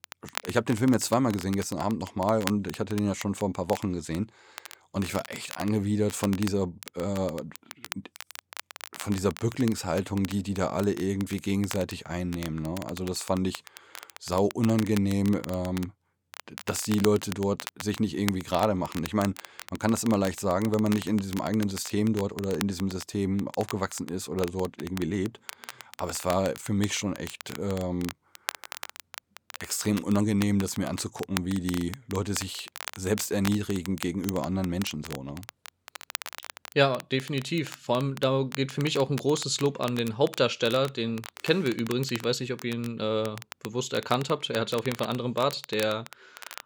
Ich habe den Film jetzt zweimal gesehen, gestern Abend nochmal und ich hatte den ja schon vor ein paar Wochen gesehen und ich war echt angewidert von dieser äh, von dieser Bücklingshaltung, die die da alle irgendwie gegenseitig einnehmen. Ne? Also das fand ich sau unangenehm, ähm, dass die Leute dort sich nicht irgendwie gerade machen. Ich meine, man kann das immer leicht sagen, wenn man nicht in diesem eigenen System dort oder in diesem System aufgewachsen ist oder dort irgendwie lebt. Aber es war für mich schon echt ähm, extrem unangenehm das mir anzugucken wie die Leute sich selbst erniedrigen gegenüber anderen Menschen so ne. Ja, definitiv, vor allem da geht für mich auch ein großes Lob an den Hauptdarsteller, den kennen wir übrigens, ich weiß nicht, ob ihr ihn äh, bewusst erkannt habt. Er hat auf jeden Fall einen anderen Bart, der